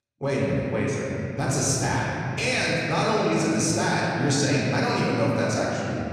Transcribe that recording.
wait a minute, wait a second. That's a stat. And not only is it a stat, you're saying, I don't even know if that's actually